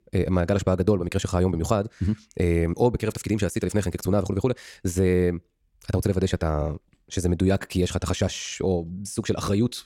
מעגל השפעה גדול, במקרה שלך היום במיוחד, mm-hmm. או בקרב תפקידים שעשית לפני כן כקצונה וכולי וכולי, זה... אתה רוצה לוודא שאתה... שזה מדויק כי יש לך את החשש, או סוג של אחריות